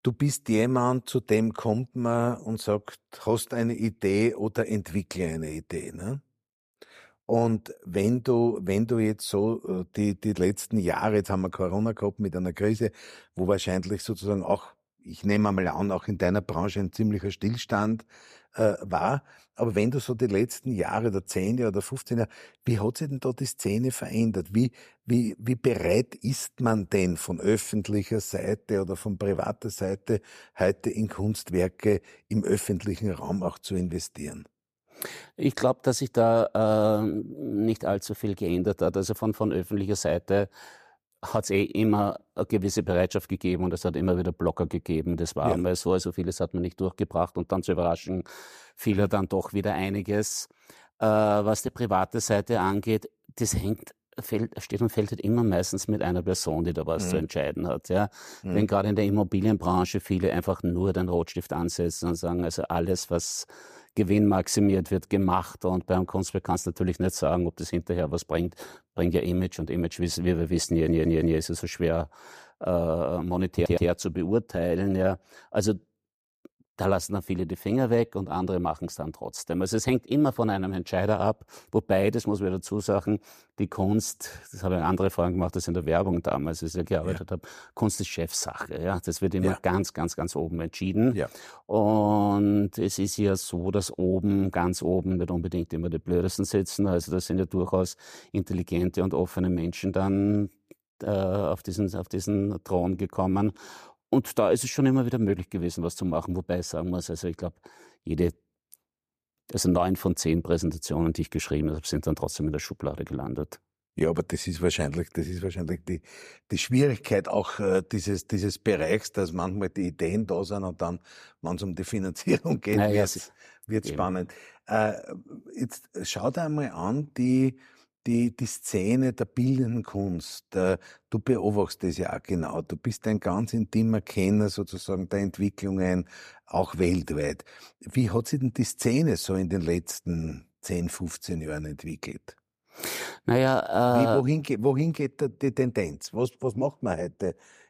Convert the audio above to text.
Du bist jemand, zu dem kommt man und sagt: Hast eine Idee oder entwickle eine Idee. Ne? Und wenn du, wenn du jetzt so die die letzten Jahre jetzt haben wir Corona gehabt mit einer Krise, wo wahrscheinlich sozusagen auch ich nehme einmal an, auch in deiner Branche ein ziemlicher Stillstand äh, war. Aber wenn du so die letzten Jahre, der 10 Jahre oder 15 Jahre, wie hat sich denn dort die Szene verändert? Wie, wie, wie bereit ist man denn von öffentlicher Seite oder von privater Seite heute in Kunstwerke im öffentlichen Raum auch zu investieren? Ich glaube, dass sich da äh, nicht allzu viel geändert hat. Also von, von öffentlicher Seite hat es eh immer eine gewisse Bereitschaft gegeben und es hat immer wieder Blocker gegeben. Das war einmal ja. so, so also vieles hat man nicht durchgebracht und dann zu überraschen fiel er dann doch wieder einiges. Äh, was die private Seite angeht, das hängt, fällt, steht und fällt halt immer meistens mit einer Person, die da was mhm. zu entscheiden hat. Ja, Wenn mhm. gerade in der Immobilienbranche viele einfach nur den Rotstift ansetzen und sagen, also alles, was Gewinn maximiert wird, gemacht und beim Kunstwerk kannst natürlich nicht sagen, ob das hinterher was bringt. Bringt ja Image und Image, wie wir wissen, ist es ja so schwer, äh, monetär zu beurteilen. Ja. Also da lassen dann viele die Finger weg und andere machen es dann trotzdem. Also es hängt immer von einem Entscheider ab. Wobei das muss man dazu sagen: Die Kunst, das habe ich eine andere Fragen gemacht, das in der Werbung damals, als ich ja gearbeitet ja. habe, Kunst ist Chefsache. Ja, das wird immer ja. ganz, ganz, ganz oben entschieden. Ja. Und es ist ja so, dass oben, ganz oben, nicht unbedingt immer die Blödesten sitzen. Also das sind ja durchaus intelligente und offene Menschen dann äh, auf diesen auf diesen Thron gekommen. Und da ist es schon immer wieder möglich gewesen, was zu machen. Wobei ich sagen muss, also ich glaube, jede, also neun von zehn Präsentationen, die ich geschrieben habe, sind dann trotzdem in der Schublade gelandet. Ja, aber das ist wahrscheinlich, das ist wahrscheinlich die, die Schwierigkeit auch dieses dieses Bereichs, dass manchmal die Ideen da sind und dann, wenn es um die Finanzierung geht, naja, wird spannend. Äh, jetzt schau dir einmal an die. Die, die, Szene der bildenden Kunst, du beobachtest das ja auch genau. Du bist ein ganz intimer Kenner sozusagen der Entwicklungen, auch weltweit. Wie hat sich denn die Szene so in den letzten 10, 15 Jahren entwickelt? Naja, äh... Wie, Wohin, wohin geht die Tendenz? Was, was macht man heute